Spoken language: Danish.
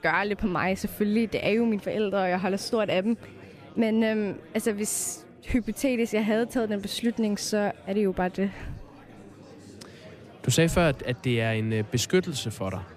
gøre lidt på mig selvfølgelig. Det er jo mine forældre, og jeg holder stort af dem. Men øh, altså, hvis hypotetisk jeg havde taget den beslutning, så er det jo bare det. Du sagde før, at det er en beskyttelse for dig